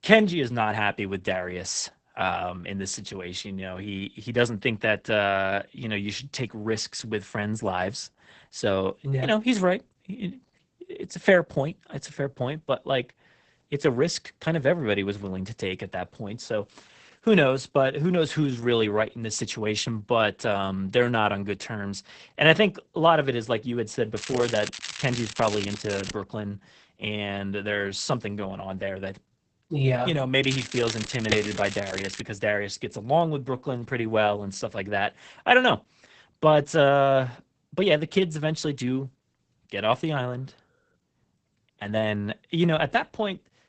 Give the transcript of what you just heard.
Kenji is not happy with Darius um in this situation, you know, he he doesn't think that uh, you know, you should take risks with friends' lives. So yeah. you know, he's right. it's a fair point, it's a fair point, but like, it's a risk kind of everybody was willing to take at that point. So, who knows? But who knows who's really right in this situation? But um, they're not on good terms, and I think a lot of it is like you had said before that Kenji's probably into Brooklyn, and there's something going on there that, yeah, you know, maybe he feels intimidated by Darius because Darius gets along with Brooklyn pretty well and stuff like that. I don't know, but uh, but yeah, the kids eventually do get off the island, and then you know at that point